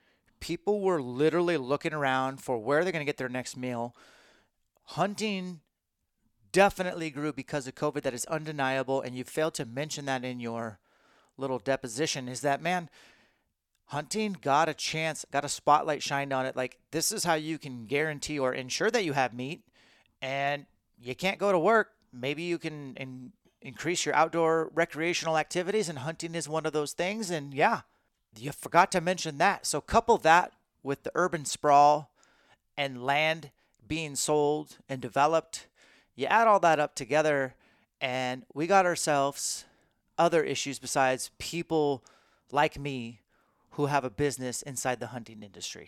People were literally looking around for where they're going to get their next meal, hunting. Definitely grew because of COVID, that is undeniable. And you failed to mention that in your little deposition is that, man, hunting got a chance, got a spotlight shined on it. Like, this is how you can guarantee or ensure that you have meat. And you can't go to work. Maybe you can in- increase your outdoor recreational activities, and hunting is one of those things. And yeah, you forgot to mention that. So, couple that with the urban sprawl and land being sold and developed. You add all that up together, and we got ourselves other issues besides people like me who have a business inside the hunting industry.